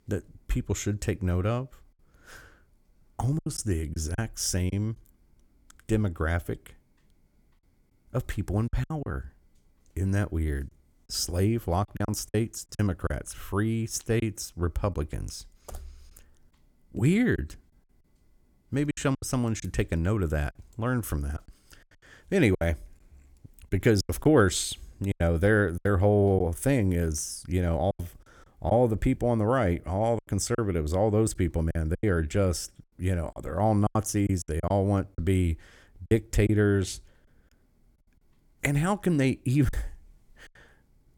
that people should take note of almost the exact same demographic of people in power. Isn't that weird? Slave lockdown states, Democrats, free states, Republicans. Weird. Maybe some, someone should take a note of that, learn from that. Anyway, because of course, you know, their their whole thing is, you know, all, of, all the people on the right, all the conservatives, all those people, man, they are just, you know, they're all Nazis. They all want to be dictators. And how can they even